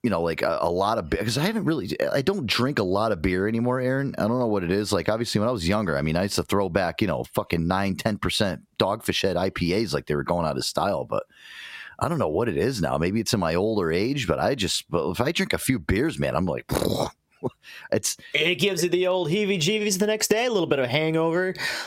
you know, like a, a lot of beer. because I haven't really, I don't drink a lot of beer anymore, Aaron. I don't know what it is. Like obviously, when I was younger, I mean, I used to throw back, you know, fucking nine, ten percent dogfish head IPAs, like they were going out of style. But I don't know what it is now. Maybe it's in my older age, but I just if I drink a few beers, man, I'm like. It's, it gives it, you the old heeby jeebies the next day. A little bit of hangover,